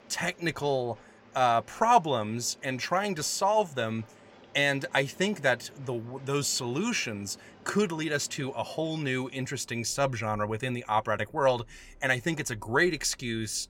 technical uh, problems and trying to solve them, and I think that the, those solutions could lead us to a whole new interesting subgenre within the operatic world. And I think it's a great excuse.